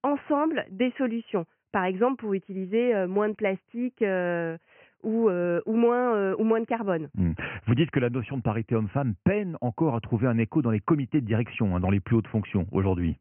ensemble des solutions, par exemple pour utiliser euh, moins de plastique euh, ou, euh, ou, moins, euh, ou moins de carbone. Mmh. Vous dites que la notion de parité homme-femme peine encore à trouver un écho dans les comités de direction, hein, dans les plus hautes fonctions aujourd'hui.